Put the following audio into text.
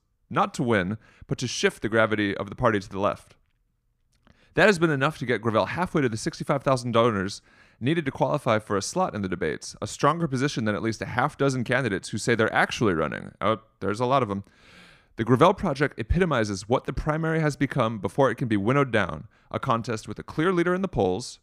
not to win, but to shift the gravity of the party to the left. That has been enough to get Gravel halfway to the 65,000 donors needed to qualify for a slot in the debates—a stronger position than at least a half dozen candidates who say they're actually running. Oh, there's a lot of them. The Gravel project epitomizes what the primary has become before it can be winnowed down: a contest with a clear leader in the polls,